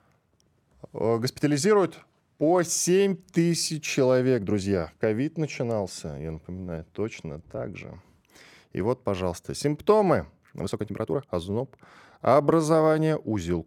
госпитализируют по 7 тысяч человек, друзья. Ковид начинался, я напоминаю, точно так же. И вот, пожалуйста, симптомы. Высокая температура, озноб, образование